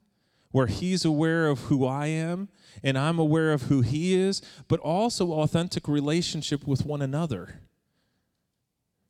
where he's aware of who i am and i'm aware of who he is but also authentic relationship with one another